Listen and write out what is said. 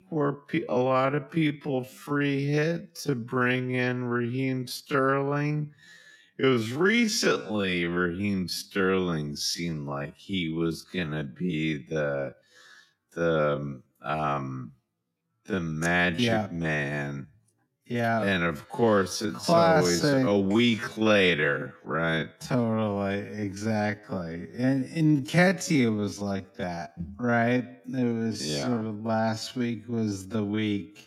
where a lot of people free hit to bring in Raheem Sterling? It was recently Raheem Sterling seemed like he was going to be the, the, um, the magic yep. man. Yeah. And of course it's Classic. always a week later, right? Totally. Exactly. And, and Ketia was like that, right? It was yeah. sort of last week was the week